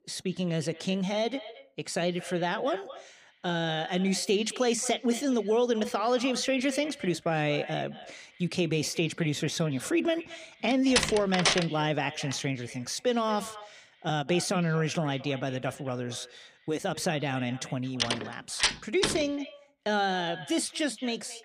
speaking as a kinghead excited for that one uh, a new stage play set within the world and mythology of stranger things produced by uh, uk-based stage producer sonia friedman and the aforementioned live action stranger things spinoff uh, based on an original idea by the duffer brothers with upside down and 21 laps producing uh this just makes